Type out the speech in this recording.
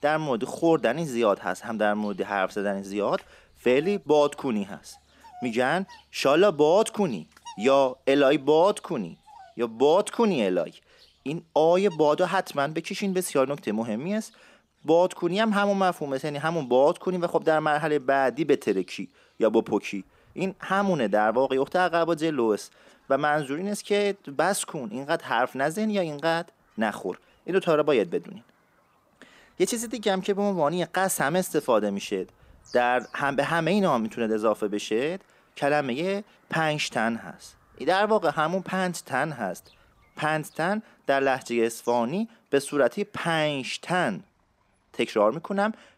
در مورد خوردنی زیاد هست هم در مورد حرف زدنی زیاد فعلی بادکونی هست میگن شالا بادکونی یا الای بادکونی یا بادکونی الای این آی بادو حتما بکشین بسیار نکته مهمی است باد کنی هم همون مفهوم است یعنی همون باد کنی و خب در مرحله بعدی به ترکی یا با پوکی این همونه در واقع اخته جلو جلوس و منظور این است که بس کن اینقدر حرف نزن یا اینقدر نخور این دو تا رو باید بدونین یه چیزی دیگه هم که به عنوان قسم استفاده میشه در هم به همه اینا هم میتونه اضافه بشه کلمه پنج تن هست در واقع همون پنج تن هست پنج تن در لحجه اسفانی به صورتی پنج تن تکرار میکنم